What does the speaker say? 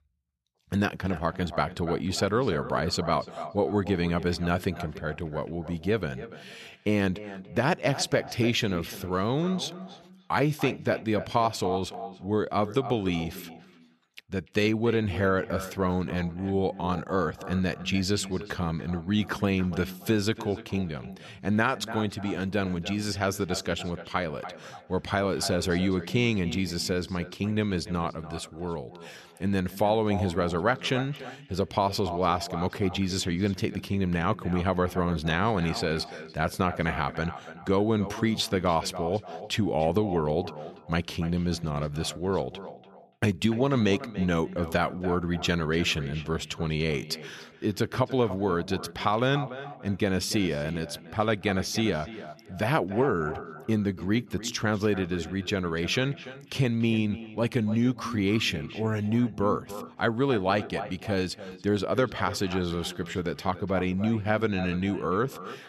And that kind of harkens back to what you said earlier, Bryce, about what we're giving up is nothing compared to what will be given. And that expectation of thrones, I think that the apostles were of the belief. That they would inherit a throne and rule on earth, and that Jesus would come and reclaim the physical kingdom. And that's going to be undone when Jesus has the discussion with Pilate, where Pilate says, Are you a king? And Jesus says, My kingdom is not of this world. And then following his resurrection, his apostles will ask him, Okay, Jesus, are you going to take the kingdom now? Can we have our thrones now? And he says, That's not going to happen. Go and preach the gospel to all the world. My kingdom is not of this world. I do want to make note of that word regeneration in verse 28. It's a couple of words. It's palin and genesia, and it's paligenesia. That word in the Greek that's translated as regeneration can mean like a new creation or a new birth. I really like it because there's other passages of scripture that talk about a new heaven and a new earth.